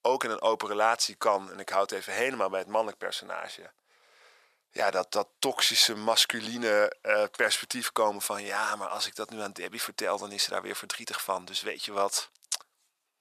ook in een open relatie kan, en ik houd even helemaal bij het mannelijk personage, ja, dat dat toxische masculine uh, perspectief komen van ja, maar als ik dat nu aan Debbie vertel, dan is ze daar weer verdrietig van. Dus weet je wat...